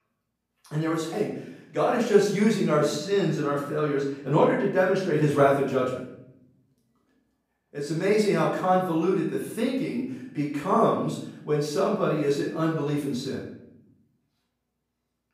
and they were saying, God is just using our sins and our failures in order to demonstrate his wrath and judgment. It's amazing how convoluted the thinking becomes when somebody is in unbelief and sin.